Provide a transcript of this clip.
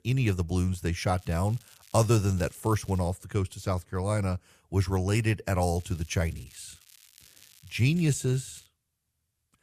any of the balloons they shot down other than that first one off the coast of south carolina was related at all to the chinese. geniuses